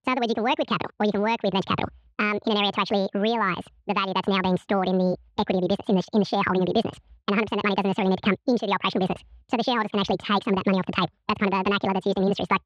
So in other words, you can work with capital or you can work with venture capital um, in an area to actually realize the value that's now being stored in the equity of your business, in the, in the shareholding of your business. And 100% of that money doesn't necessarily need to come into the operational business so the shareholders can actually take some of that money off the table. that's kind of a vernacular that's used in the industry. it's like,